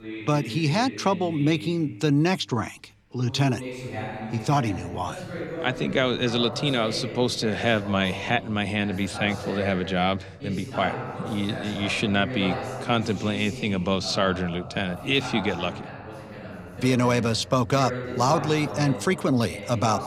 but he had trouble making the next rank lieutenant he thought he knew why i think I was, as a latino i was supposed to have my hat in my hand to be thankful to have a job and be quiet you, you should not be contemplating anything above sergeant or lieutenant if you get lucky. villanueva spoke up loudly and frequently about